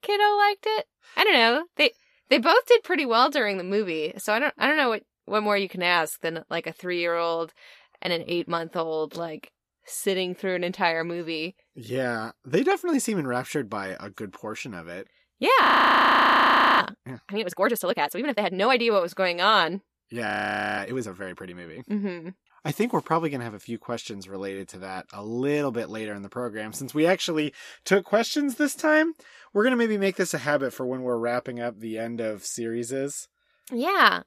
kiddo liked it. I don't know. They they both did pretty well during the movie. So I don't I don't know what, what more you can ask than like a three year old and an eight month old like sitting through an entire movie. Yeah. They definitely seem enraptured by a good portion of it. Yeah. yeah. I mean it was gorgeous to look at, so even if they had no idea what was going on. Yeah, it was a very pretty movie. Mhm. I think we're probably gonna have a few questions related to that a little bit later in the program since we actually took questions this time. We're gonna maybe make this a habit for when we're wrapping up the end of serieses. Yeah.